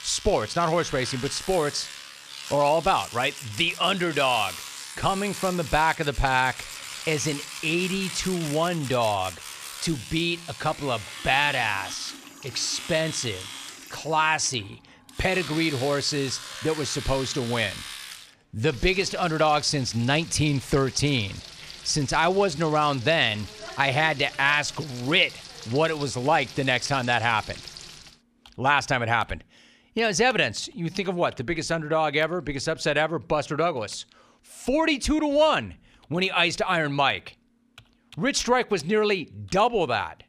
sports, not horse racing, but sports are all about right the underdog coming from the back of the pack as an 80 to 1 dog to beat a couple of badass expensive classy pedigreed horses that were supposed to win the biggest underdog since 1913 since i wasn't around then i had to ask ritt what it was like the next time that happened last time it happened you know, as evidence you think of what the biggest underdog ever biggest upset ever buster douglas 42 to 1 when he iced iron mike rich strike was nearly double that